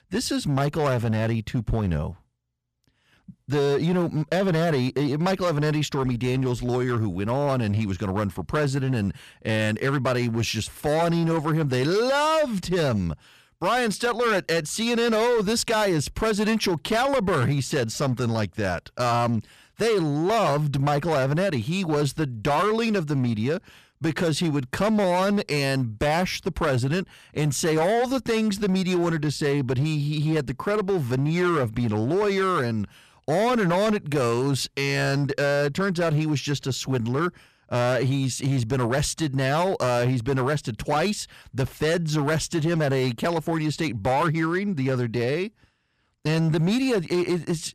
This is Michael Avenatti 2.0. The you know, Avenatti, Michael Avenatti, Stormy Daniels, lawyer who went on and he was going to run for president and and everybody was just fawning over him. They loved him. Brian Stetler at, at CNN. Oh, this guy is presidential caliber. He said something like that. Um, they loved Michael Avenatti. He was the darling of the media because he would come on and bash the president and say all the things the media wanted to say. But he he, he had the credible veneer of being a lawyer, and on and on it goes. And uh, it turns out he was just a swindler. Uh, he's he's been arrested now. Uh, he's been arrested twice. The feds arrested him at a California state bar hearing the other day. And the media, it, it's,